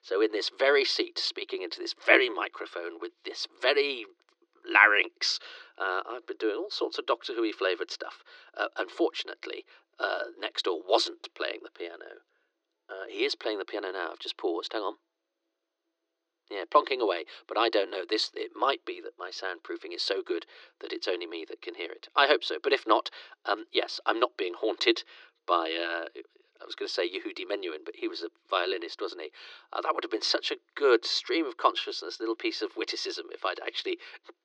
So in this very seat, speaking into this very microphone with this very larynx, uh, I've been doing all sorts of Doctor Whoy flavored stuff. Uh, unfortunately, uh, next door wasn't playing the piano. Uh, he is playing the piano now. I've just paused. Hang on yeah plonking away but I don't know this it might be that my soundproofing is so good that it's only me that can hear it I hope so but if not um yes I'm not being haunted by uh I was going to say Yehudi Menuhin but he was a violinist wasn't he uh, that would have been such a good stream of consciousness little piece of witticism if I'd actually